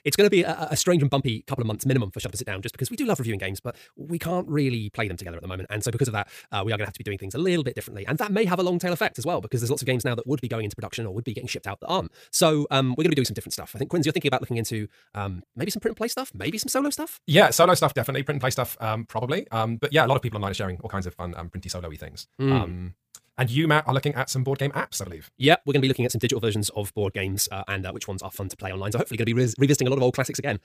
it's going to be a, a strange and bumpy couple of months minimum for Shut Up and Sit Down, just because we do love reviewing games, but we can't really play them together at the moment. And so because of that, uh, we are going to have to be doing things a little bit differently. And that may have a long tail effect as well, because there's lots of games now that would be going into production or would be getting shipped out that aren't. So um we're gonna be doing some different stuff. I think Quinns, you're thinking about looking into um maybe some print and play stuff, maybe some solo stuff? Yeah, solo stuff definitely. Print and play stuff um probably. Um but yeah a lot of people online are sharing all kinds of fun um printy solo y things. Mm. Um and you, Matt, are looking at some board game apps, I believe. Yeah, we're going to be looking at some digital versions of board games, uh, and uh, which ones are fun to play online. So hopefully, going to be re- revisiting a lot of old classics again,